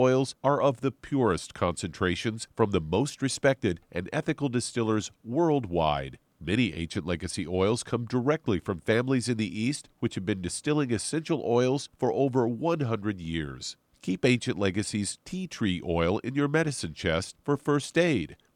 oils, are of the purest concentrations from the most respected and ethical distillers worldwide. Many Ancient Legacy oils come directly from families in the East which have been distilling essential oils for over 100 years. Keep Ancient Legacy's Tea Tree Oil in your medicine chest for first aid.